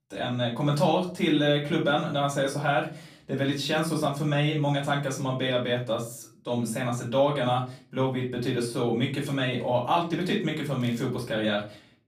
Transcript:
en kommentar till klubben där han säger så här. Det är väldigt känslosamt för mig. Många tankar som har bearbetats de senaste dagarna. Blåvitt betyder så mycket för mig och har alltid betytt mycket för min fotbollskarriär.